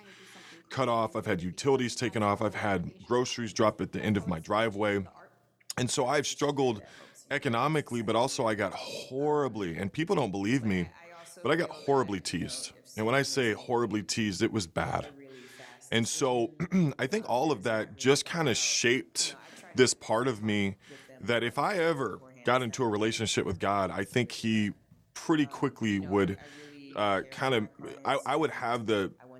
cut off, I've had utilities taken off. I've had groceries dropped at the end of my driveway and so i've struggled economically but also i got horribly and people don't believe me but i got horribly teased and when i say horribly teased it was bad and so i think all of that just kind of shaped this part of me that if i ever got into a relationship with god i think he pretty quickly would uh, kind of I, I would have the